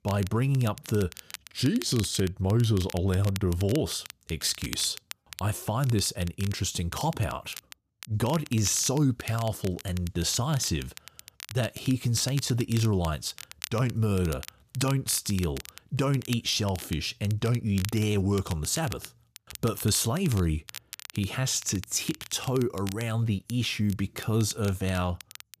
by bringing up the. Jesus said Moses allowed divorce. Excuse. I find this an interesting cop out. God is so powerful and decisive that he can say to the Israelites, don't murder, don't steal, don't eat shellfish, and don't you dare work on the Sabbath. But for slavery, he has to tiptoe around the issue because of our